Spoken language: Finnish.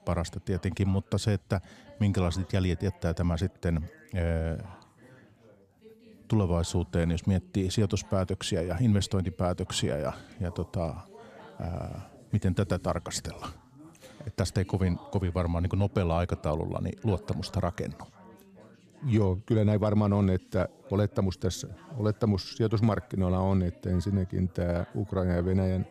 parasta tietenkin, mutta se, että minkälaiset jäljet jättää tämä sitten tulevaisuuteen, jos miettii sijoituspäätöksiä ja investointipäätöksiä ja, ja tota, ää, miten tätä tarkastella. Että tästä ei kovin, kovin varmaan niin nopealla aikataululla niin luottamusta rakennu. Joo, kyllä näin varmaan on, että olettamus, tässä, olettamus sijoitusmarkkinoilla on, että ensinnäkin tämä Ukraina ja Venäjän